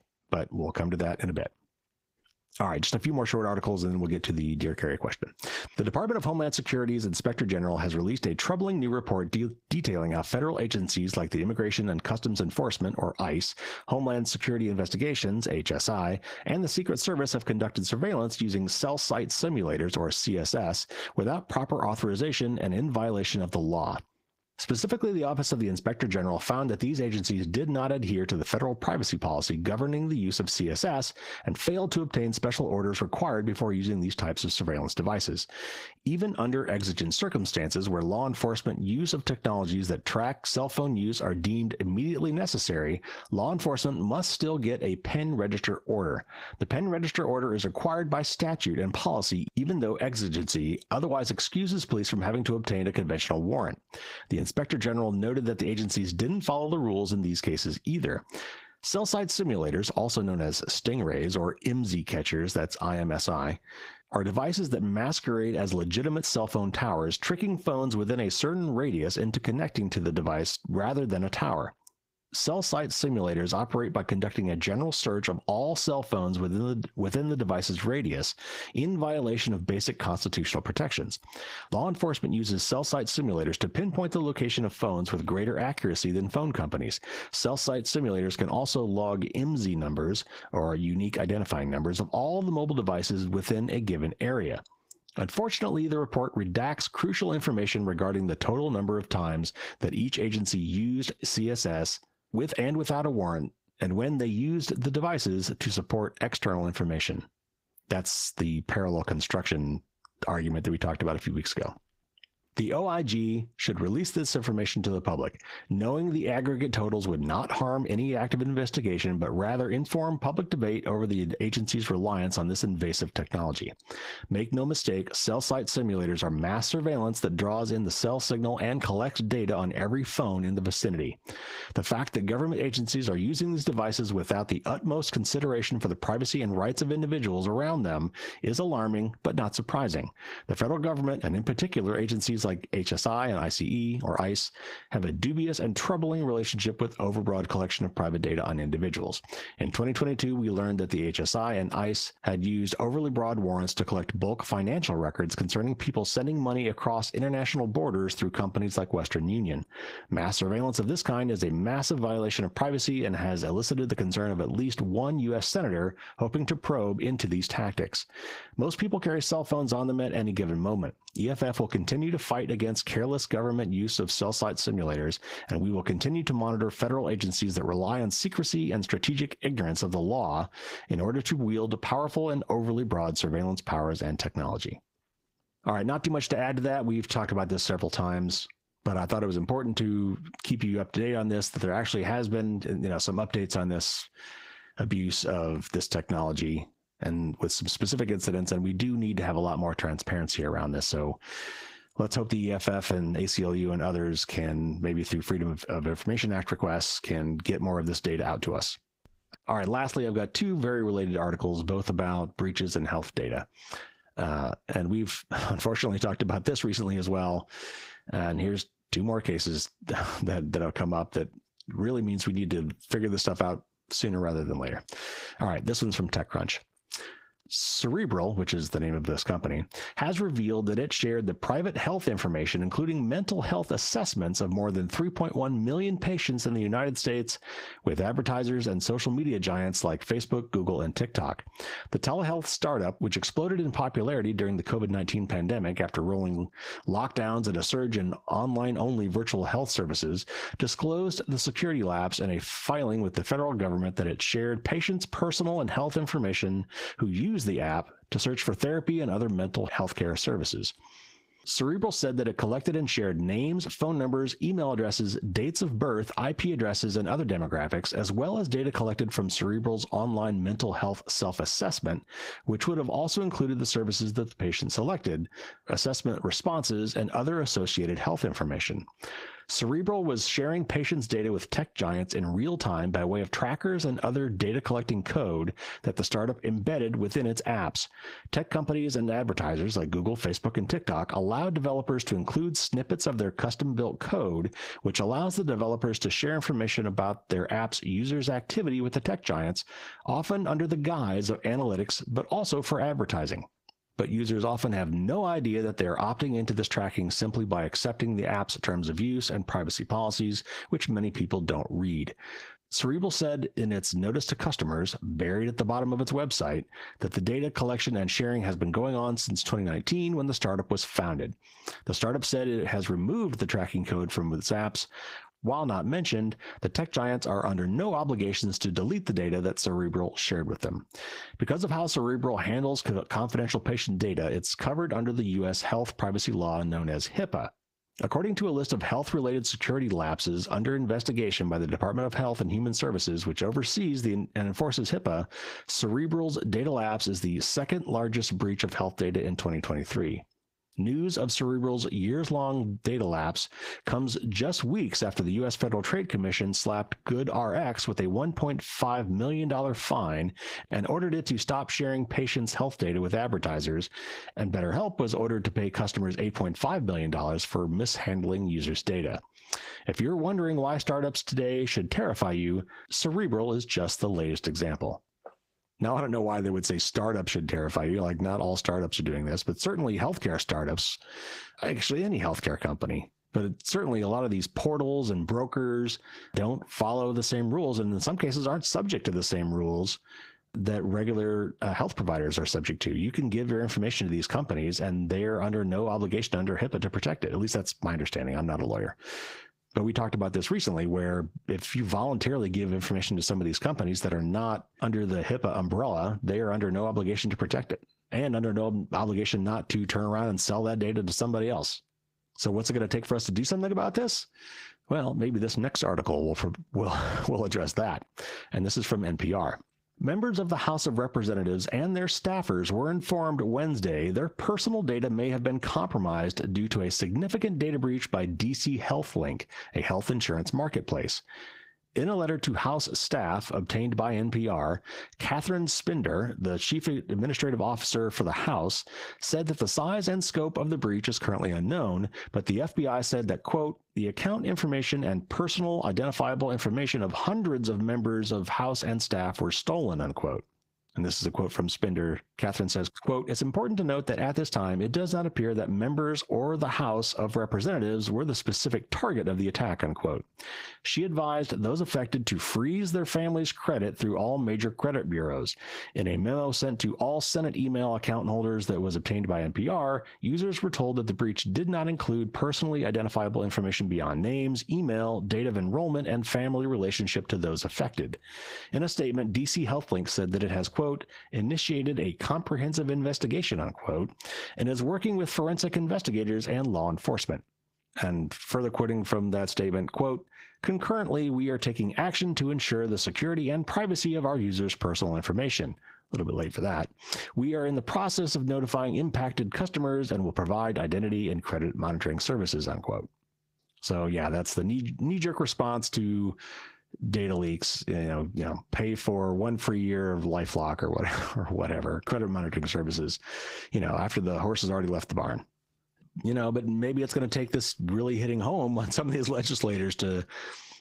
But we'll come to that in a bit. All right, just a few more short articles, and then we'll get to the deer carry question. The Department of Homeland Security's Inspector General has released a troubling new report de- detailing how federal agencies like the Immigration and Customs Enforcement or ICE, Homeland Security Investigations HSI, and the Secret Service have conducted surveillance using cell site simulators or CSS without proper authorization and in violation of the law. Specifically, the Office of the Inspector General found that these agencies did not adhere to the federal privacy policy governing the use of CSS and failed to obtain special orders required before using these types of surveillance devices. Even under exigent circumstances, where law enforcement use of technologies that track cell phone use are deemed immediately necessary, law enforcement must still get a pen register order. The pen register order is required by statute and policy, even though exigency otherwise excuses police from having to obtain a conventional warrant. The inspector general noted that the agencies didn't follow the rules in these cases either. Cell site simulators, also known as stingrays or IMSI catchers, that's IMSI. Are devices that masquerade as legitimate cell phone towers, tricking phones within a certain radius into connecting to the device rather than a tower? Cell site simulators operate by conducting a general search of all cell phones within the, within the device's radius in violation of basic constitutional protections. Law enforcement uses cell site simulators to pinpoint the location of phones with greater accuracy than phone companies. Cell site simulators can also log IMSI numbers, or unique identifying numbers, of all the mobile devices within a given area. Unfortunately, the report redacts crucial information regarding the total number of times that each agency used CSS. With and without a warrant, and when they used the devices to support external information. That's the parallel construction argument that we talked about a few weeks ago. The OIG should release this information to the public. Knowing the aggregate totals would not harm any active investigation, but rather inform public debate over the agency's reliance on this invasive technology. Make no mistake, cell site simulators are mass surveillance that draws in the cell signal and collects data on every phone in the vicinity. The fact that government agencies are using these devices without the utmost consideration for the privacy and rights of individuals around them is alarming but not surprising. The federal government, and in particular agencies like HSI and ICE or ICE, have a dubious and troubling relationship with overbroad collection of private data on individuals. In 2022, we learned that the HSI and ICE had used overly broad warrants to collect bulk financial records concerning people sending money across international borders through companies like Western Union. Mass surveillance of this kind is a massive violation of privacy and has elicited the concern of at least one US senator hoping to probe into these tactics. Most people carry cell phones on them at any given moment. EFF will continue to fight against careless government use of cell site simulators and we will continue to monitor federal agencies that rely on secrecy and strategic ignorance of the law in order to wield powerful and overly broad surveillance powers and technology. All right, not too much to add to that. We've talked about this several times, but I thought it was important to keep you up to date on this that there actually has been, you know, some updates on this abuse of this technology. And with some specific incidents, and we do need to have a lot more transparency around this. So, let's hope the EFF and ACLU and others can, maybe through Freedom of, of Information Act requests, can get more of this data out to us. All right. Lastly, I've got two very related articles, both about breaches and health data. Uh, and we've unfortunately talked about this recently as well. And here's two more cases that that have come up that really means we need to figure this stuff out sooner rather than later. All right. This one's from TechCrunch. Cerebral, which is the name of this company, has revealed that it shared the private health information, including mental health assessments of more than 3.1 million patients in the United States with advertisers and social media giants like facebook google and tiktok the telehealth startup which exploded in popularity during the covid-19 pandemic after rolling lockdowns and a surge in online-only virtual health services disclosed the security lapse in a filing with the federal government that it shared patients personal and health information who used the app to search for therapy and other mental health care services Cerebral said that it collected and shared names, phone numbers, email addresses, dates of birth, IP addresses, and other demographics, as well as data collected from Cerebral's online mental health self assessment, which would have also included the services that the patient selected, assessment responses, and other associated health information cerebral was sharing patients data with tech giants in real time by way of trackers and other data collecting code that the startup embedded within its apps tech companies and advertisers like google facebook and tiktok allowed developers to include snippets of their custom built code which allows the developers to share information about their apps users activity with the tech giants often under the guise of analytics but also for advertising but users often have no idea that they are opting into this tracking simply by accepting the app's terms of use and privacy policies, which many people don't read. Cerebral said in its notice to customers, buried at the bottom of its website, that the data collection and sharing has been going on since 2019 when the startup was founded. The startup said it has removed the tracking code from its apps. While not mentioned, the tech giants are under no obligations to delete the data that Cerebral shared with them. Because of how Cerebral handles confidential patient data, it's covered under the U.S. health privacy law known as HIPAA. According to a list of health related security lapses under investigation by the Department of Health and Human Services, which oversees the, and enforces HIPAA, Cerebral's data lapse is the second largest breach of health data in 2023. News of Cerebral's years long data lapse comes just weeks after the US Federal Trade Commission slapped GoodRx with a $1.5 million fine and ordered it to stop sharing patients' health data with advertisers. And BetterHelp was ordered to pay customers $8.5 million for mishandling users' data. If you're wondering why startups today should terrify you, Cerebral is just the latest example. Now, I don't know why they would say startups should terrify you. Like, not all startups are doing this, but certainly healthcare startups, actually, any healthcare company, but certainly a lot of these portals and brokers don't follow the same rules and in some cases aren't subject to the same rules that regular uh, health providers are subject to. You can give your information to these companies and they're under no obligation under HIPAA to protect it. At least that's my understanding. I'm not a lawyer. But we talked about this recently where if you voluntarily give information to some of these companies that are not under the HIPAA umbrella, they are under no obligation to protect it and under no obligation not to turn around and sell that data to somebody else. So what's it going to take for us to do something about this? Well, maybe this next article will for, will, will address that. And this is from NPR. Members of the House of Representatives and their staffers were informed Wednesday their personal data may have been compromised due to a significant data breach by DC HealthLink, a health insurance marketplace. In a letter to House staff obtained by NPR, Catherine Spinder, the chief administrative officer for the House, said that the size and scope of the breach is currently unknown, but the FBI said that, quote, the account information and personal identifiable information of hundreds of members of house and staff were stolen unquote and this is a quote from spender catherine says quote it's important to note that at this time it does not appear that members or the house of representatives were the specific target of the attack unquote she advised those affected to freeze their family's credit through all major credit bureaus in a memo sent to all senate email account holders that was obtained by npr users were told that the breach did not include personally identifiable information beyond names email date of enrollment and family relationship to those affected in a statement, DC HealthLink said that it has, quote, initiated a comprehensive investigation, unquote, and is working with forensic investigators and law enforcement. And further quoting from that statement, quote, concurrently, we are taking action to ensure the security and privacy of our users' personal information. A little bit late for that. We are in the process of notifying impacted customers and will provide identity and credit monitoring services, unquote. So, yeah, that's the knee jerk response to data leaks, you know, you know, pay for one free year of lifelock or whatever, or whatever credit monitoring services, you know, after the horse has already left the barn, you know, but maybe it's going to take this really hitting home on some of these legislators to